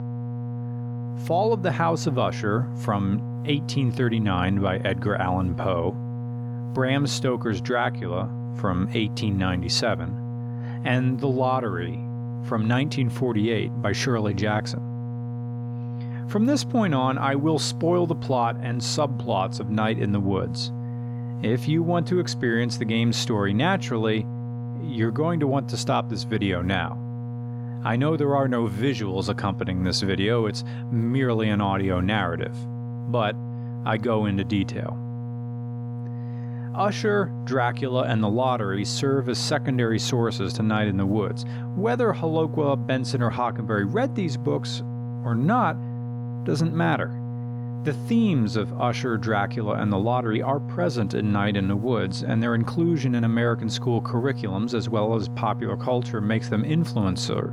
Fall of the House of Usher, from 1839 by Edgar Allan Poe, Bram Stoker's Dracula, from 1897, and The Lottery, from 1948 by Shirley Jackson. From this point on, I will spoil the plot and subplots of Night in the Woods. If you want to experience the game's story naturally, you're going to want to stop this video now. I know there are no visuals accompanying this video, it's merely an audio narrative, but I go into detail. Usher, Dracula, and the Lottery serve as secondary sources to Night in the Woods. Whether Holokwa, Benson, or Hockenberry read these books or not doesn't matter. The themes of Usher, Dracula, and the lottery are present in Night in the Woods, and their inclusion in American school curriculums as well as popular culture makes them influencer